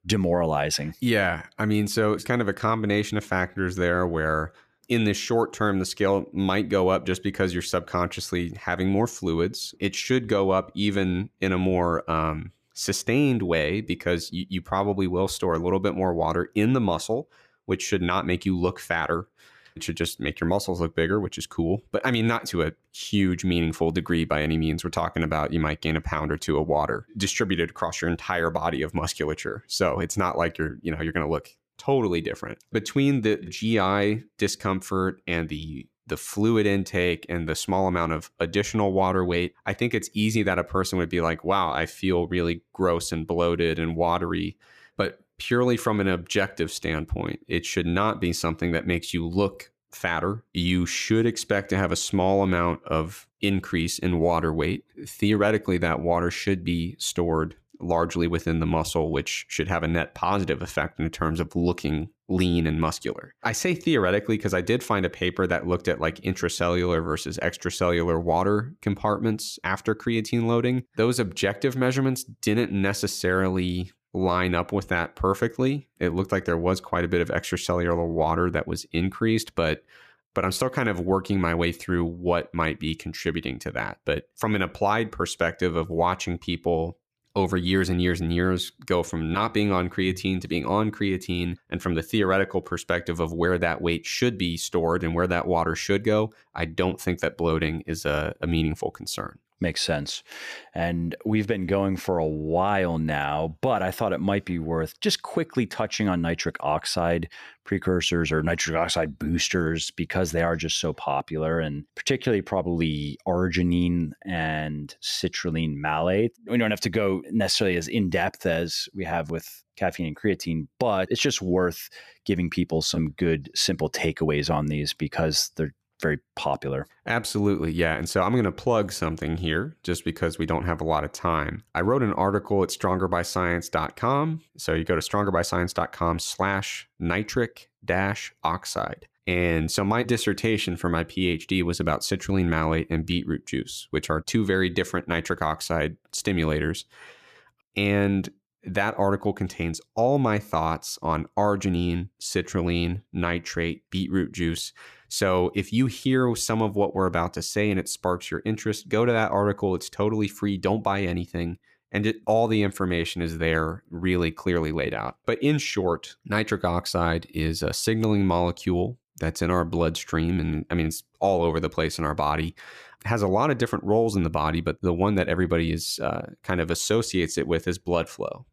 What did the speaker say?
demoralizing. Yeah. I mean, so it's kind of a combination of factors there where in the short term the scale might go up just because you're subconsciously having more fluids it should go up even in a more um, sustained way because y- you probably will store a little bit more water in the muscle which should not make you look fatter it should just make your muscles look bigger which is cool but i mean not to a huge meaningful degree by any means we're talking about you might gain a pound or two of water distributed across your entire body of musculature so it's not like you're you know you're going to look totally different between the gi discomfort and the the fluid intake and the small amount of additional water weight i think it's easy that a person would be like wow i feel really gross and bloated and watery but purely from an objective standpoint it should not be something that makes you look fatter you should expect to have a small amount of increase in water weight theoretically that water should be stored largely within the muscle which should have a net positive effect in terms of looking lean and muscular. I say theoretically because I did find a paper that looked at like intracellular versus extracellular water compartments after creatine loading. Those objective measurements didn't necessarily line up with that perfectly. It looked like there was quite a bit of extracellular water that was increased, but but I'm still kind of working my way through what might be contributing to that. But from an applied perspective of watching people over years and years and years, go from not being on creatine to being on creatine. And from the theoretical perspective of where that weight should be stored and where that water should go, I don't think that bloating is a, a meaningful concern. Makes sense. And we've been going for a while now, but I thought it might be worth just quickly touching on nitric oxide precursors or nitric oxide boosters because they are just so popular and particularly probably arginine and citrulline malate. We don't have to go necessarily as in depth as we have with caffeine and creatine, but it's just worth giving people some good simple takeaways on these because they're. Very popular. Absolutely, yeah. And so I'm going to plug something here, just because we don't have a lot of time. I wrote an article at strongerbyscience.com. So you go to strongerbyscience.com/slash-nitric-oxide. And so my dissertation for my PhD was about citrulline malate and beetroot juice, which are two very different nitric oxide stimulators. And. That article contains all my thoughts on arginine, citrulline, nitrate, beetroot juice. So if you hear some of what we're about to say and it sparks your interest, go to that article. It's totally free. Don't buy anything, and it, all the information is there, really clearly laid out. But in short, nitric oxide is a signaling molecule that's in our bloodstream, and I mean it's all over the place in our body. It has a lot of different roles in the body, but the one that everybody is uh, kind of associates it with is blood flow.